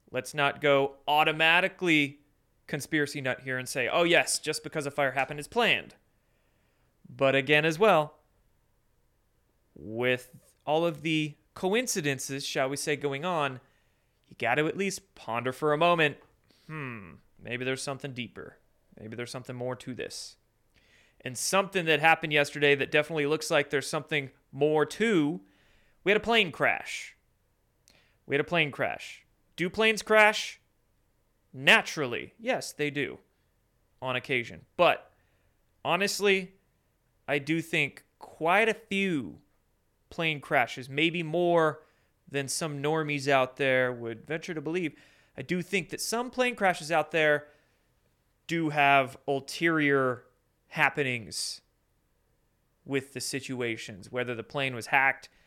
Let's not go automatically conspiracy nut here and say, oh, yes, just because a fire happened is planned. But again, as well with all of the coincidences shall we say going on you got to at least ponder for a moment hmm maybe there's something deeper maybe there's something more to this and something that happened yesterday that definitely looks like there's something more to we had a plane crash we had a plane crash do planes crash naturally yes they do on occasion but honestly i do think quite a few Plane crashes, maybe more than some normies out there would venture to believe. I do think that some plane crashes out there do have ulterior happenings with the situations, whether the plane was hacked,